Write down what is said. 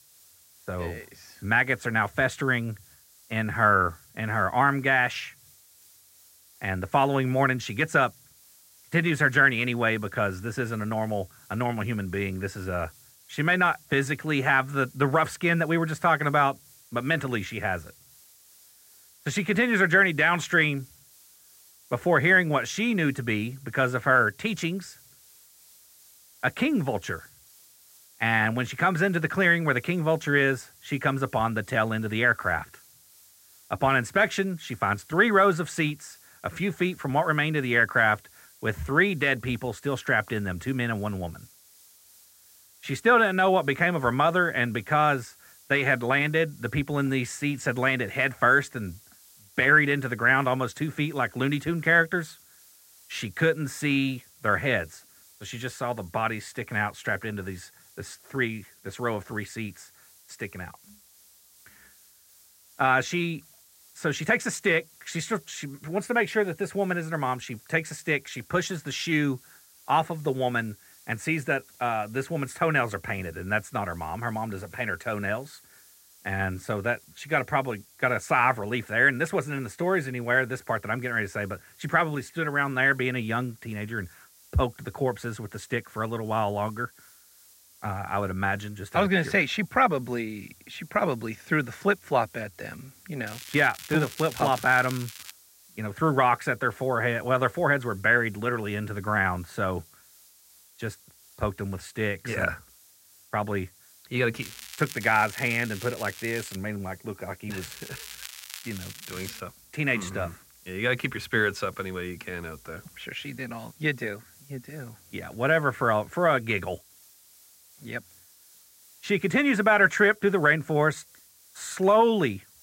so geez. maggots are now festering in her in her arm gash and the following morning she gets up continues her journey anyway because this isn't a normal a normal human being this is a she may not physically have the the rough skin that we were just talking about but mentally she has it so she continues her journey downstream, before hearing what she knew to be because of her teachings, a king vulture. And when she comes into the clearing where the king vulture is, she comes upon the tail end of the aircraft. Upon inspection, she finds three rows of seats, a few feet from what remained of the aircraft, with three dead people still strapped in them: two men and one woman. She still didn't know what became of her mother, and because they had landed, the people in these seats had landed headfirst and. Buried into the ground, almost two feet, like Looney Tune characters. She couldn't see their heads, so she just saw the bodies sticking out, strapped into these this three this row of three seats sticking out. Uh, she so she takes a stick. She she wants to make sure that this woman isn't her mom. She takes a stick. She pushes the shoe off of the woman and sees that uh, this woman's toenails are painted, and that's not her mom. Her mom doesn't paint her toenails. And so that she got a, probably got a sigh of relief there and this wasn't in the stories anywhere this part that I'm getting ready to say but she probably stood around there being a young teenager and poked the corpses with the stick for a little while longer uh, I would imagine just I was a gonna theory. say she probably she probably threw the flip-flop at them you know yeah threw flip, the flip-flop pop. at them you know threw rocks at their forehead well their foreheads were buried literally into the ground so just poked them with sticks yeah probably you gotta keep Took the guy's hand and put it like this, and made him like look like he was, you know, doing stuff, teenage mm-hmm. stuff. Yeah, you gotta keep your spirits up any way you can out there. I'm sure, she did all. You do, you do. Yeah, whatever for a for a giggle. Yep. She continues about her trip through the rainforest, slowly